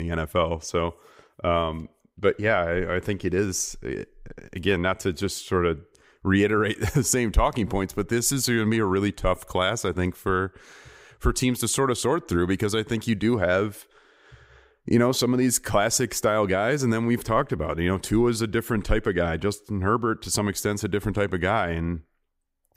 NFL. So, um, but yeah, I, I think it is again, not to just sort of Reiterate the same talking points, but this is going to be a really tough class, I think, for for teams to sort of sort through because I think you do have, you know, some of these classic style guys, and then we've talked about, it. you know, two is a different type of guy, Justin Herbert to some extent, is a different type of guy, and